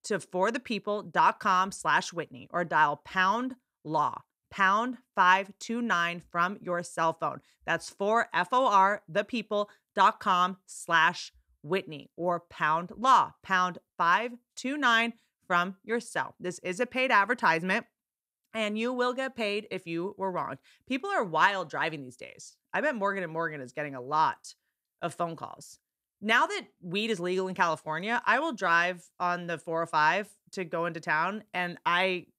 to ForThePeople.com slash Whitney or dial pound law, pound 529 from your cell phone. That's four, for for slash Whitney or pound law, pound 529 from your cell. This is a paid advertisement and you will get paid if you were wrong. People are wild driving these days. I bet Morgan & Morgan is getting a lot of phone calls. Now that weed is legal in California, I will drive on the 405 to go into town and I